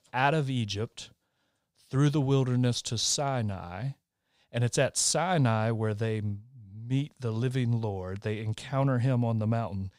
out of Egypt through the wilderness to Sinai. And it's at Sinai where they meet the living Lord. They encounter him on the mountain.